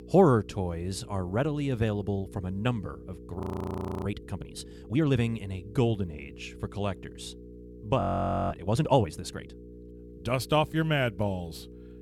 Horror toys are readily available from a number of great companies. We are living in a golden age for collectors, but it wasn't always this great. Dust off your mad balls,